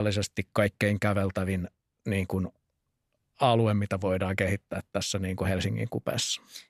kaikkein käveltävin niin kun, alue, mitä voidaan kehittää tässä niin Helsingin kupeessa.